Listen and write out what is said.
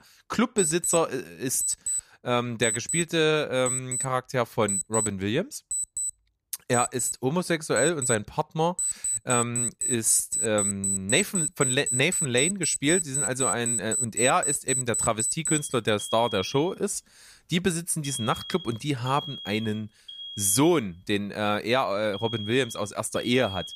Clubbesitzer äh, ist ähm, der gespielte ähm, Charakter von Robin Williams. Er ist homosexuell und sein Partner ähm, ist ähm, Nathan, von La- Nathan Lane gespielt. Sie sind also ein, äh, und er ist eben der travestie der Star der Show ist. Die besitzen diesen Nachtclub und die haben einen. Sohn, den äh, er äh, Robin Williams aus erster Ehe hat.